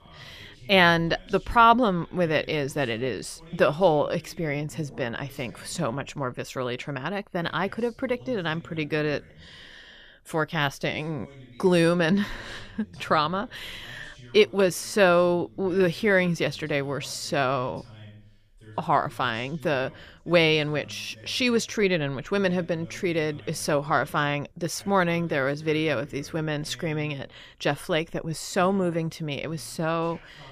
And the problem with it is that it is the whole experience has been, I think, so much more viscerally traumatic than I could have predicted. And I'm pretty good at forecasting gloom and trauma. It was so, the hearings yesterday were so. Horrifying. The way in which she was treated and which women have been treated is so horrifying. This morning, there was video of these women screaming at Jeff Flake that was so moving to me. It was so